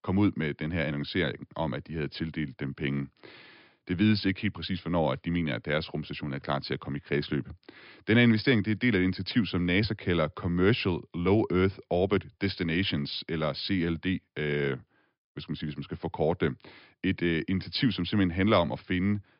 kom ud med den her annoncering om, at de havde tildelt dem penge. Det vides ikke helt præcis, hvornår at de mener, at deres rumstation er klar til at komme i kredsløb. Den her investering det er del af et initiativ, som NASA kalder Commercial Low Earth Orbit Destinations, eller CLD, øh, skal man sige, hvis, man skal forkorte det. Et øh, initiativ, som simpelthen handler om at finde